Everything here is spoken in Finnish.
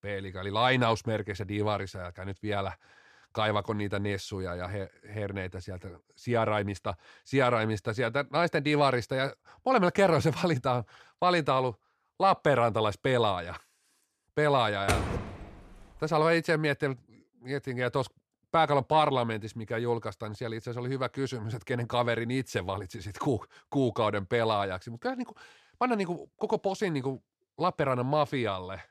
B-liiga, eli lainausmerkeissä divarissa, ja nyt vielä kaivako niitä nessuja ja herneitä sieltä sieraimista, sieltä naisten divarista, ja molemmilla kerran se valinta, on, valinta on ollut pelaaja. pelaaja, ja tässä itse miettiä, että ja tuossa Pääkalon parlamentissa, mikä julkaistaan, niin siellä itse asiassa oli hyvä kysymys, että kenen kaverin itse valitsisit ku, kuukauden pelaajaksi. Mutta kyllä niin niinku, koko posin niinku, Lappeenrannan mafialle.